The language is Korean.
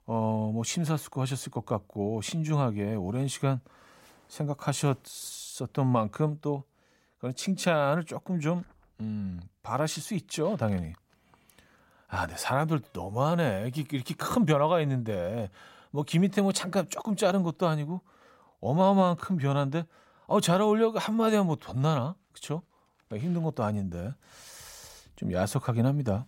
어~ 뭐 심사숙고 하셨을 것 같고 신중하게 오랜 시간 생각하셨었던 만큼 또 그런 칭찬을 조금 좀 음~ 바라실 수 있죠 당연히. 아, 근 사람들 너무하네. 이렇게, 이렇게 큰 변화가 있는데. 뭐, 기밑에 뭐 잠깐, 조금 자른 것도 아니고. 어마어마한 큰 변화인데. 어, 잘 어울려. 한마디 하면 뭐, 돈 나나? 그쵸? 막 힘든 것도 아닌데. 좀 야속하긴 합니다.